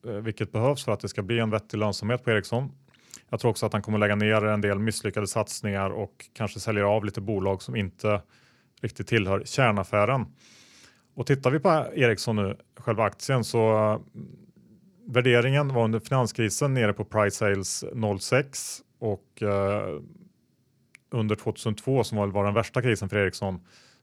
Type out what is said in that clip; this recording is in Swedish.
Vilket behövs för att det ska bli en vettig lönsamhet på Ericsson. Jag tror också att han kommer att lägga ner en del misslyckade satsningar och kanske säljer av lite bolag som inte riktigt tillhör kärnaffären. Och tittar vi på Ericsson nu, själva aktien så Värderingen var under finanskrisen nere på Price Sales 0,6 och under 2002, som var den värsta krisen för Ericsson,